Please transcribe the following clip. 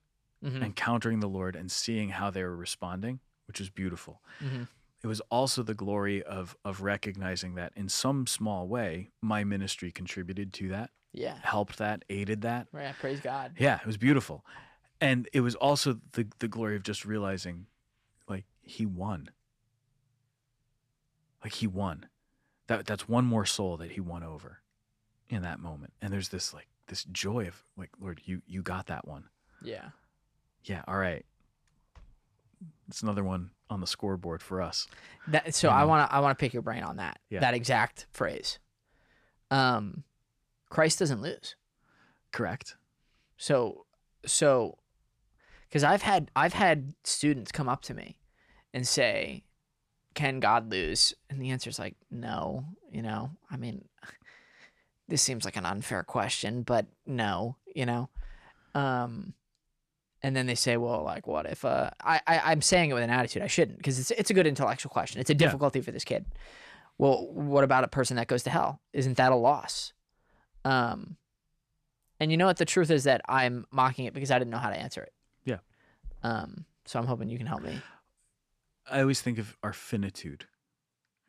mm-hmm. encountering the Lord, and seeing how they were responding, which was beautiful. Mm-hmm. It was also the glory of, of recognizing that in some small way my ministry contributed to that, yeah, helped that, aided that. Right, I praise God. Yeah, it was beautiful, and it was also the, the glory of just realizing, like he won, like he won. That, that's one more soul that he won over. In that moment, and there's this like this joy of like, Lord, you you got that one, yeah, yeah. All right, it's another one on the scoreboard for us. That, so you I want to I want to pick your brain on that yeah. that exact phrase. Um, Christ doesn't lose, correct? So so, because I've had I've had students come up to me and say, "Can God lose?" and the answer is like, "No," you know. I mean. this seems like an unfair question but no you know um, and then they say well like what if uh, I, I I'm saying it with an attitude I shouldn't because it's, it's a good intellectual question it's a difficulty yeah. for this kid well what about a person that goes to hell isn't that a loss um, and you know what the truth is that I'm mocking it because I didn't know how to answer it yeah um, so I'm hoping you can help me I always think of our finitude